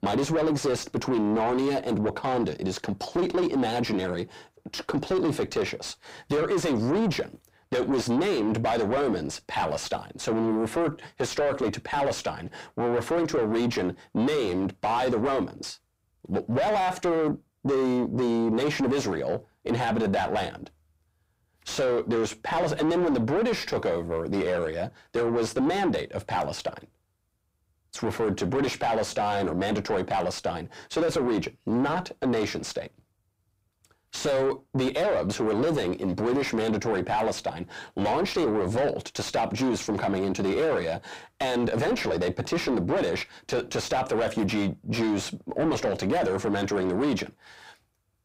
might as well exist between Narnia and Wakanda. It is completely imaginary, completely fictitious. There is a region that was named by the romans palestine so when we refer historically to palestine we're referring to a region named by the romans well after the, the nation of israel inhabited that land so there's palestine and then when the british took over the area there was the mandate of palestine it's referred to british palestine or mandatory palestine so that's a region not a nation state so the arabs who were living in british mandatory palestine launched a revolt to stop jews from coming into the area and eventually they petitioned the british to, to stop the refugee jews almost altogether from entering the region